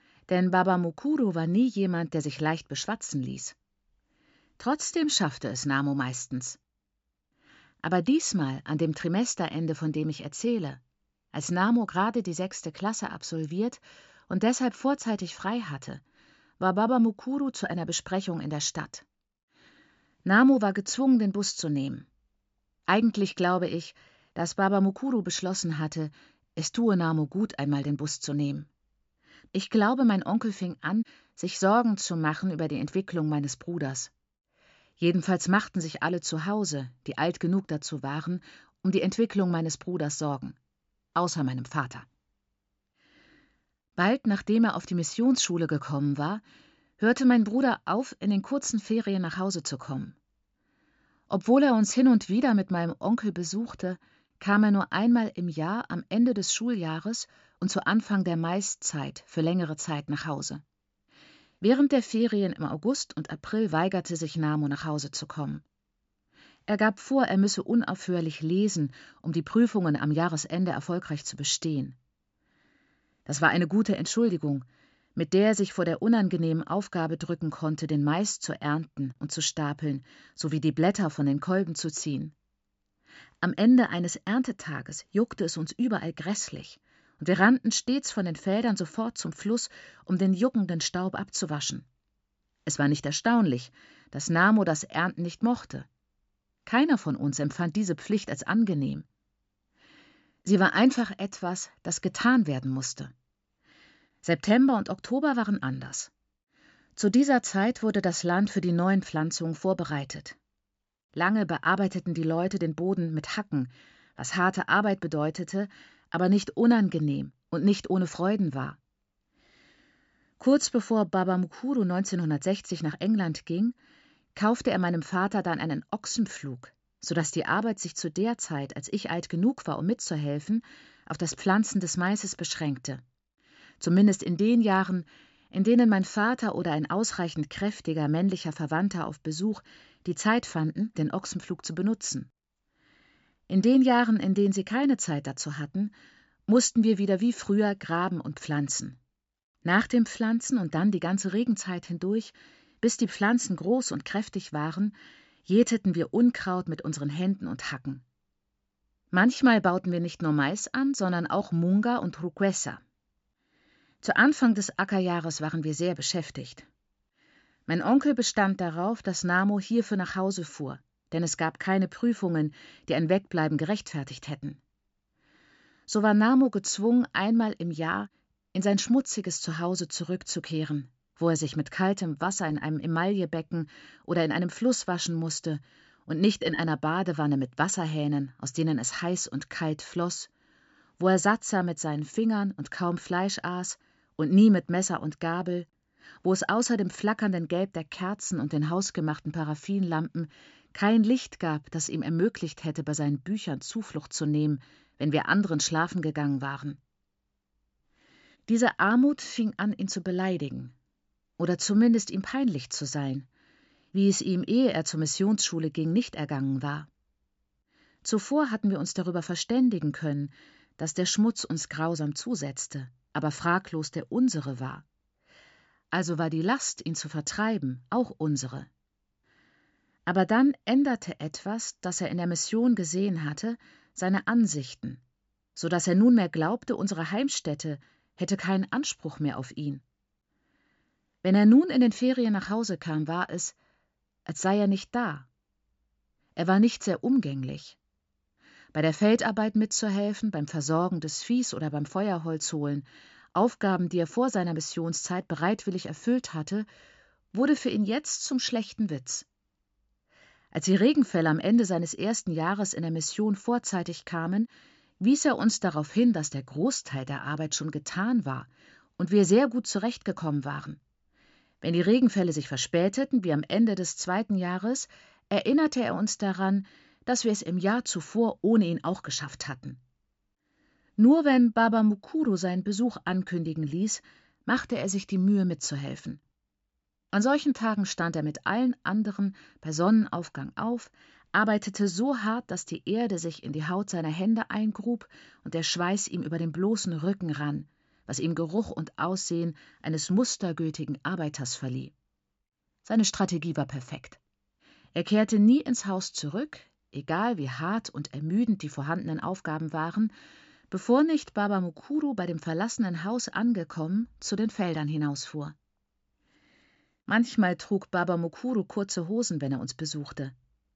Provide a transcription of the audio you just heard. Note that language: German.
denn Baba Mukuru war nie jemand, der sich leicht beschwatzen ließ. Trotzdem schaffte es Namo meistens. Aber diesmal, an dem Trimesterende, von dem ich erzähle, als Namo gerade die sechste Klasse absolviert und deshalb vorzeitig frei hatte, war Baba Mukuru zu einer Besprechung in der Stadt. Namo war gezwungen, den Bus zu nehmen. Eigentlich glaube ich, dass Baba Mukuru beschlossen hatte, es tue Namo gut, einmal den Bus zu nehmen. Ich glaube, mein Onkel fing an, sich Sorgen zu machen über die Entwicklung meines Bruders. Jedenfalls machten sich alle zu Hause, die alt genug dazu waren, um die Entwicklung meines Bruders Sorgen außer meinem Vater. Bald nachdem er auf die Missionsschule gekommen war, hörte mein Bruder auf, in den kurzen Ferien nach Hause zu kommen. Obwohl er uns hin und wieder mit meinem Onkel besuchte, kam er nur einmal im Jahr am Ende des Schuljahres und zu Anfang der Maiszeit für längere Zeit nach Hause. Während der Ferien im August und April weigerte sich Namo nach Hause zu kommen. Er gab vor, er müsse unaufhörlich lesen, um die Prüfungen am Jahresende erfolgreich zu bestehen. Das war eine gute Entschuldigung, mit der er sich vor der unangenehmen Aufgabe drücken konnte, den Mais zu ernten und zu stapeln, sowie die Blätter von den Kolben zu ziehen. Am Ende eines Erntetages juckte es uns überall grässlich, und wir rannten stets von den Feldern sofort zum Fluss, um den juckenden Staub abzuwaschen. Es war nicht erstaunlich, dass Namo das Ernten nicht mochte. Keiner von uns empfand diese Pflicht als angenehm. Sie war einfach etwas, das getan werden musste. September und Oktober waren anders. Zu dieser Zeit wurde das Land für die neuen Pflanzungen vorbereitet. Lange bearbeiteten die Leute den Boden mit Hacken, was harte Arbeit bedeutete, aber nicht unangenehm und nicht ohne Freuden war. Kurz bevor Baba Mukuru 1960 nach England ging, Kaufte er meinem Vater dann einen Ochsenflug, so dass die Arbeit sich zu der Zeit, als ich alt genug war, um mitzuhelfen, auf das Pflanzen des Maises beschränkte. Zumindest in den Jahren, in denen mein Vater oder ein ausreichend kräftiger männlicher Verwandter auf Besuch die Zeit fanden, den Ochsenflug zu benutzen. In den Jahren, in denen sie keine Zeit dazu hatten, mussten wir wieder wie früher graben und pflanzen. Nach dem Pflanzen und dann die ganze Regenzeit hindurch. Bis die Pflanzen groß und kräftig waren, jäteten wir Unkraut mit unseren Händen und Hacken. Manchmal bauten wir nicht nur Mais an, sondern auch Munga und Ruquessa. Zu Anfang des Ackerjahres waren wir sehr beschäftigt. Mein Onkel bestand darauf, dass Namo hierfür nach Hause fuhr, denn es gab keine Prüfungen, die ein Wegbleiben gerechtfertigt hätten. So war Namo gezwungen, einmal im Jahr in sein schmutziges Zuhause zurückzukehren wo er sich mit kaltem Wasser in einem Emaillebecken oder in einem Fluss waschen musste und nicht in einer Badewanne mit Wasserhähnen, aus denen es heiß und kalt floss, wo er Satza mit seinen Fingern und kaum Fleisch aß und nie mit Messer und Gabel, wo es außer dem flackernden Gelb der Kerzen und den hausgemachten Paraffinlampen kein Licht gab, das ihm ermöglicht hätte bei seinen Büchern Zuflucht zu nehmen, wenn wir anderen schlafen gegangen waren. Diese Armut fing an, ihn zu beleidigen, oder zumindest ihm peinlich zu sein, wie es ihm ehe er zur Missionsschule ging, nicht ergangen war. Zuvor hatten wir uns darüber verständigen können, dass der Schmutz uns grausam zusetzte, aber fraglos der unsere war. Also war die Last, ihn zu vertreiben, auch unsere. Aber dann änderte etwas, das er in der Mission gesehen hatte, seine Ansichten, so dass er nunmehr glaubte, unsere Heimstätte hätte keinen Anspruch mehr auf ihn. Wenn er nun in den Ferien nach Hause kam, war es, als sei er nicht da. Er war nicht sehr umgänglich. Bei der Feldarbeit mitzuhelfen, beim Versorgen des Viehs oder beim Feuerholz holen, Aufgaben, die er vor seiner Missionszeit bereitwillig erfüllt hatte, wurde für ihn jetzt zum schlechten Witz. Als die Regenfälle am Ende seines ersten Jahres in der Mission vorzeitig kamen, wies er uns darauf hin, dass der Großteil der Arbeit schon getan war und wir sehr gut zurechtgekommen waren. Wenn die Regenfälle sich verspäteten, wie am Ende des zweiten Jahres, erinnerte er uns daran, dass wir es im Jahr zuvor ohne ihn auch geschafft hatten. Nur wenn Baba Mukuru seinen Besuch ankündigen ließ, machte er sich die Mühe, mitzuhelfen. An solchen Tagen stand er mit allen anderen bei Sonnenaufgang auf, arbeitete so hart, dass die Erde sich in die Haut seiner Hände eingrub und der Schweiß ihm über den bloßen Rücken rann. Das ihm Geruch und Aussehen eines mustergültigen Arbeiters verlieh. Seine Strategie war perfekt. Er kehrte nie ins Haus zurück, egal wie hart und ermüdend die vorhandenen Aufgaben waren, bevor nicht Baba Mukuru bei dem verlassenen Haus angekommen zu den Feldern hinausfuhr. Manchmal trug Baba Mukuru kurze Hosen, wenn er uns besuchte.